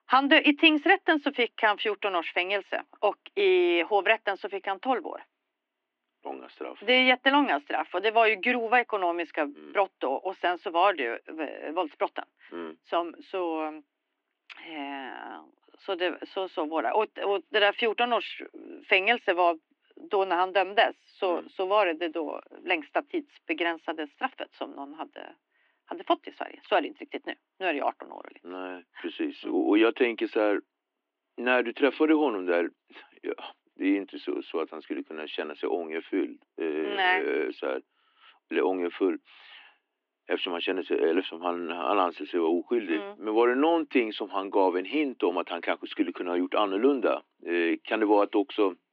Han dö- I tingsrätten så fick han 14 års fängelse och i hovrätten så fick han 12 år. Långa straff. Det är jättelånga straff och det var ju grova ekonomiska mm. brott. Då, och sen så var det ju våldsbrotten. Mm. Som, så, eh, så, det, så, så var det. Och, och det där 14 års fängelse var... Då när han dömdes så, mm. så var det det då längsta tidsbegränsade straffet som någon hade, hade fått i Sverige. Så är det inte riktigt nu. Nu är det 18 år. Och liksom. Nej, precis. Mm. Och jag tänker så här... När du träffade honom där... Ja, det är inte så, så att han skulle kunna känna sig eh, eh, ångerfull eftersom, han, kände sig, eller eftersom han, han anser sig vara oskyldig. Mm. Men var det någonting som han gav en hint om att han kanske skulle kunna ha gjort annorlunda? Eh, kan det vara att också